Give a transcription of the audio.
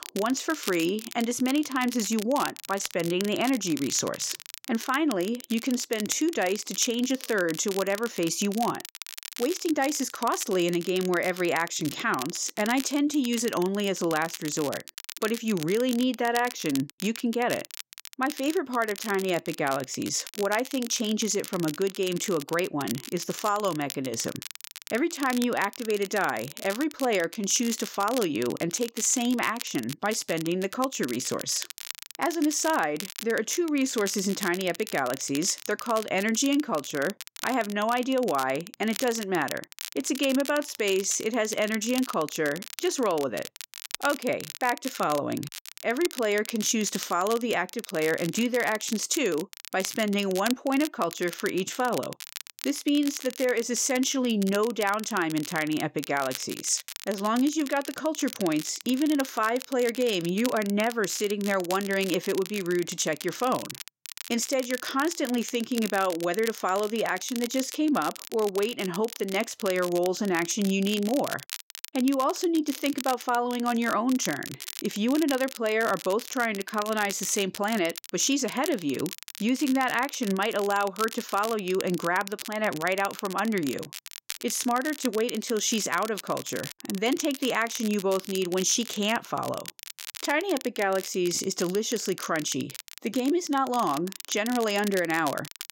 once for free and as many times as you want by spending the energy resource and finally you can spend two dice to change a third to whatever face you want wasting dice is costly in a game where every action counts and i tend to use it only as a last resort but if you really need that action you can get it my favorite part of Tiny Epic Galaxies, what I think changes it from a good game to a great one, is the follow mechanism. Every time you activate a die, every player can choose to follow you and take the same action by spending the culture resource. As an aside, there are two resources in Tiny Epic Galaxies they're called energy and culture. I have no idea why, and it doesn't matter. It's a game about space, it has energy and culture. Just roll with it. Okay, back to following. Every player can choose to follow the active player and do their actions too by spending one point of culture for each follow. This means that there is essentially no downtime in Tiny Epic Galaxies. As long as you've got the culture points, even in a five player game, you are never sitting there wondering if it would be rude to check your phone. Instead, you're constantly thinking about whether to follow the action that just came up or wait and hope the next player rolls an action you need more. And you also need to think about following on your own turn. If you and another player are both trying to colonize the same planet, but she's ahead of you, using that action might allow her to follow you and grab the planet right out from under you. It's smarter to wait until she's out of culture, and then take the action you both need when she can't follow. Tiny Epic Galaxies is deliciously crunchy. The game is not long, generally under an hour,